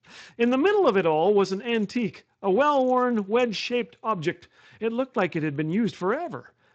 in the middle of it all was an antique, a well worn, wedge shaped object. it looked like it had been used forever.